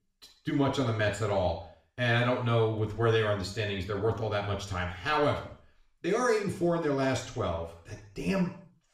do much on the Mets at all, and I don't know with where they are in the standings, they're worth all that much time. However. They are eight and four in their last twelve. That damn